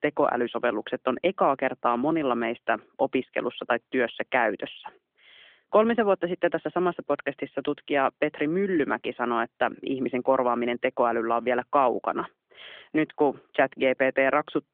tekoälysovellukset on ekaa kertaa monilla meistä opiskelussa tai työssä käytössä. Kolmisen vuotta sitten tässä samassa podcastissa tutkija Petri Myllymäki sanoi, että ihmisen korvaaminen tekoälyllä on vielä kaukana. Nyt kun chat GPT